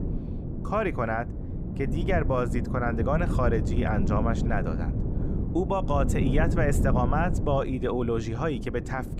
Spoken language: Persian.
کاری کند که دیگر بازدید کنندگان خارجی انجامش ندادند. او با قاطعیت و استقامت با ایدئولوژی هایی که به